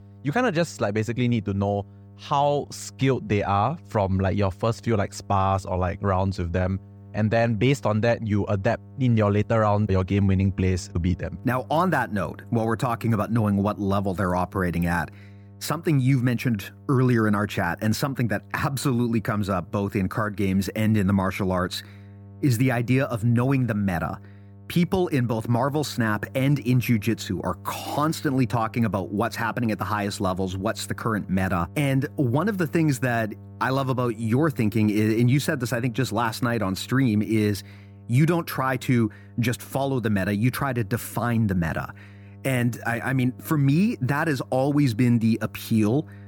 you kind of just like basically need to know how skilled they are from like your first few like spas or like rounds with them and then based on that you adapt in your later on your game winning plays to beat them. Now on that note, while we're talking about knowing what level they're operating at, something you've mentioned earlier in our chat and something that absolutely comes up both in card games and in the martial arts is the idea of knowing the meta. People in both Marvel Snap and in Jiu-Jitsu are constantly talking about what's happening at the highest levels, what's the current meta. And one of the things that i love about your thinking is, and you said this i think just last night on stream is you don't try to just follow the meta you try to define the meta and I, I mean for me that has always been the appeal